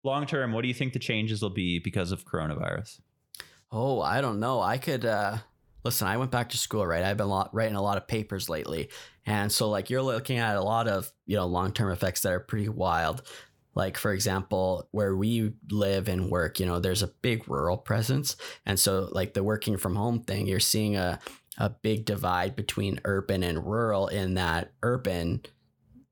long term what do you think the changes will be because of coronavirus oh i don't know i could uh listen i went back to school right i've been a lot, writing a lot of papers lately and so like you're looking at a lot of you know long term effects that are pretty wild like for example where we live and work you know there's a big rural presence and so like the working from home thing you're seeing a a big divide between urban and rural in that urban